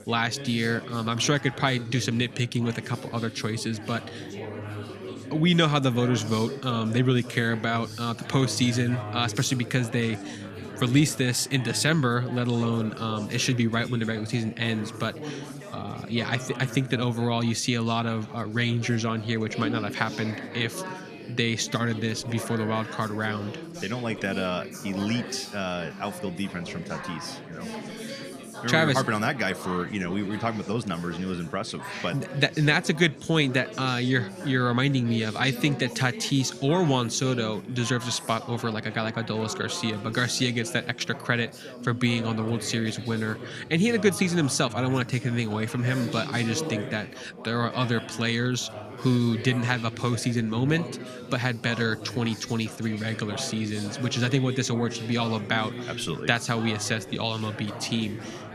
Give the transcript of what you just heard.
last year. Um, I'm sure I could probably do some nitpicking with a couple other choices, but we know how the voters vote. Um, they really care about uh, the postseason, uh, especially because they. Release this in December. Let alone, um, it should be right when the regular season ends. But uh, yeah, I th- I think that overall you see a lot of uh, Rangers on here, which might not have happened if they started this before the wild card round. They don't like that uh, elite uh, outfield defense from Tatis, you know. Travis we were harping on that guy for you know we were talking about those numbers and it was impressive. But that, and that's a good point that uh, you're you're reminding me of. I think that Tatis or Juan Soto deserves a spot over like a guy like Adolis Garcia. But Garcia gets that extra credit for being on the World Series winner and he had a good season himself. I don't want to take anything away from him, but I just think that there are other players who didn't have a postseason moment but had better 2023 20, regular seasons, which is I think what this award should be all about. Absolutely, that's how we assess the All MLB team.